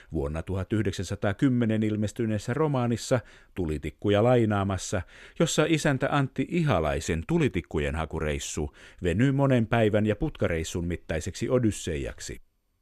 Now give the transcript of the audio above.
vuonna 1910 ilmestyneessä romaanissa Tulitikkuja lainaamassa, jossa isäntä Antti Ihalaisen tulitikkujen hakureissu venyi monen päivän ja putkareissun mittaiseksi odysseijaksi.